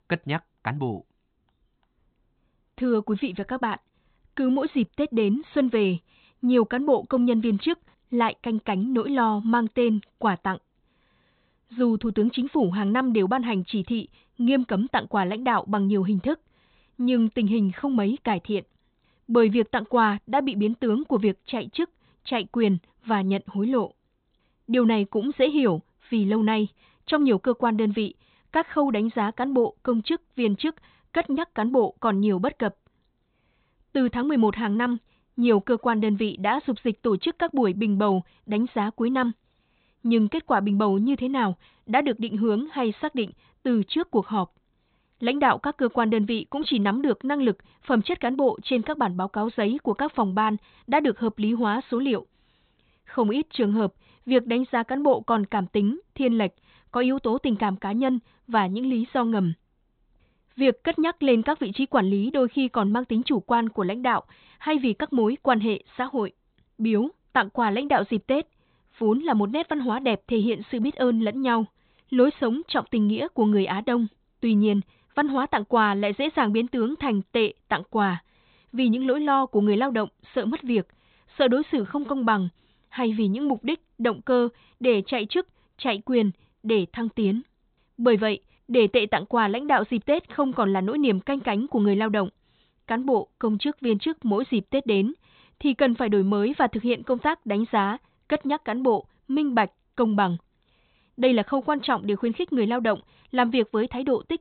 cất nhắc cán bộ. Thưa quý vị và các bạn, cứ mỗi dịp Tết đến xuân về, nhiều cán bộ công nhân viên chức lại canh cánh nỗi lo mang tên quà tặng. Dù thủ tướng chính phủ hàng năm đều ban hành chỉ thị nghiêm cấm tặng quà lãnh đạo bằng nhiều hình thức, nhưng tình hình không mấy cải thiện, bởi việc tặng quà đã bị biến tướng của việc chạy chức, chạy quyền và nhận hối lộ. Điều này cũng dễ hiểu vì lâu nay, trong nhiều cơ quan đơn vị, các khâu đánh giá cán bộ, công chức, viên chức, cất nhắc cán bộ còn nhiều bất cập. Từ tháng 11 hàng năm, nhiều cơ quan đơn vị đã dục dịch tổ chức các buổi bình bầu đánh giá cuối năm. Nhưng kết quả bình bầu như thế nào đã được định hướng hay xác định từ trước cuộc họp. Lãnh đạo các cơ quan đơn vị cũng chỉ nắm được năng lực, phẩm chất cán bộ trên các bản báo cáo giấy của các phòng ban đã được hợp lý hóa số liệu không ít trường hợp, việc đánh giá cán bộ còn cảm tính, thiên lệch, có yếu tố tình cảm cá nhân và những lý do ngầm. Việc cất nhắc lên các vị trí quản lý đôi khi còn mang tính chủ quan của lãnh đạo hay vì các mối quan hệ xã hội. Biếu, tặng quà lãnh đạo dịp Tết, vốn là một nét văn hóa đẹp thể hiện sự biết ơn lẫn nhau, lối sống trọng tình nghĩa của người Á Đông. Tuy nhiên, văn hóa tặng quà lại dễ dàng biến tướng thành tệ tặng quà vì những lỗi lo của người lao động sợ mất việc, sợ đối xử không công bằng, hay vì những mục đích động cơ để chạy chức, chạy quyền, để thăng tiến. Bởi vậy, để tệ tặng quà lãnh đạo dịp Tết không còn là nỗi niềm canh cánh của người lao động. Cán bộ, công chức viên chức mỗi dịp Tết đến thì cần phải đổi mới và thực hiện công tác đánh giá, cất nhắc cán bộ minh bạch, công bằng. Đây là khâu quan trọng để khuyến khích người lao động làm việc với thái độ